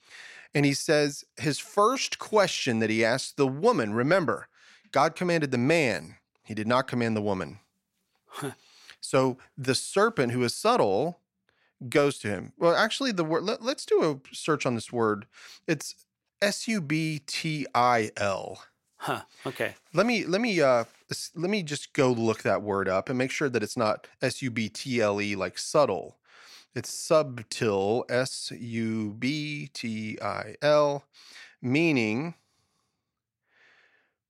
And he says his first question that he asks the woman, remember, God commanded the man; he did not command the woman. Huh. So the serpent, who is subtle, goes to him. Well, actually, the word. Let, let's do a search on this word. It's subtil. Huh. Okay. Let me let me uh, let me just go look that word up and make sure that it's not subtle like subtle. It's subtil. Subtil, meaning.